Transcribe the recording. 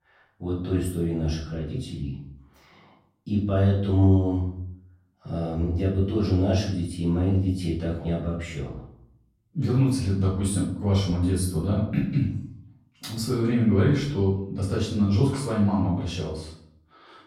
вот той историей наших родителей. И поэтому я бы тоже наших детей и моих детей так не обобщал. Вернуться ли, допустим, к вашему детству, да? Вы в свое время говорили, что достаточно жестко с вами мама обращалась.